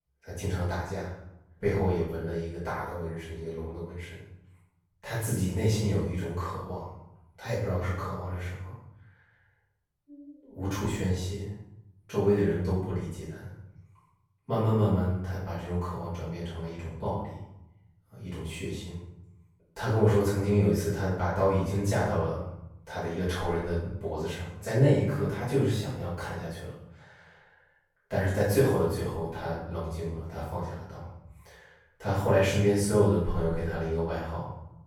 他经常打架，背后也纹了一个大的纹身，一个龙的纹身。他自己内心有一种渴望，他也不知道是渴望是什么，无处宣泄，周围的人都不理解他，慢慢慢慢，他把这种渴望转变成了一种暴力。一种血腥，他跟我说，曾经有一次，他把刀已经架到了他的一个仇人的脖子上，在那一刻，他就是想要砍下去了，但是在最后的最后，他冷静了，他放下了刀。他后来身边所有的朋友给他了一个外号